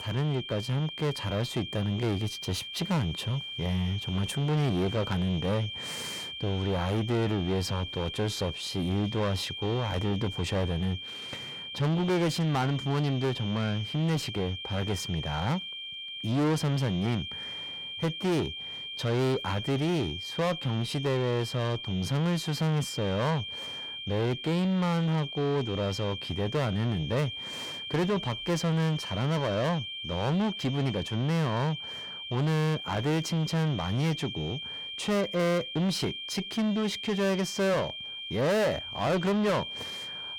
일까지 함께 잘할 수 있다는 게 이게 진짜 쉽지가 않죠. 예, 정말 충분히 이해가 가는데 또 우리 아이들을 위해서 또 어쩔 수 없이 일도 하시고 아이들도 보셔야 되는 전국에 계신 많은 부모님들 정말 힘내시길 바라겠습니다. 이오삼사님 혜띠, 저희 아들이 수학경시대회에서 동상을 수상했어요. 매일 게임만 하고 놀아서 기대도 안 했는데, 그래도 밖에서는 잘하나 봐요. 너무 기분이가 좋네요. 오늘 아들 칭찬 많이 해주고, 최애 음식, 치킨도 시켜줘야겠어요. 예, 아유, 그럼요.